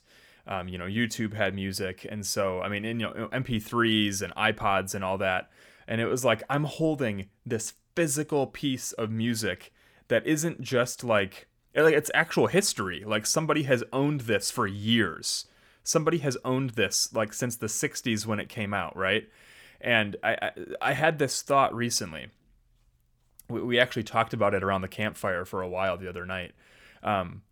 um, you know youtube had music and so i mean and, you know mp3s and ipods and all that and it was like i'm holding this physical piece of music that isn't just like like, it's actual history. Like somebody has owned this for years. Somebody has owned this like since the sixties when it came out. Right. And I, I, I had this thought recently. We, we actually talked about it around the campfire for a while the other night. Um,